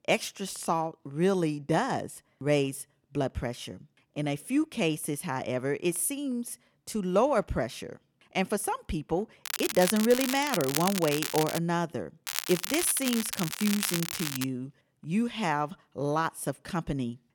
extra salt really does raise. Blood pressure. In a few cases, however, it seems to lower pressure. And for some people, it doesn't really matter one way or another. If this seems confusing to you, you have lots of company.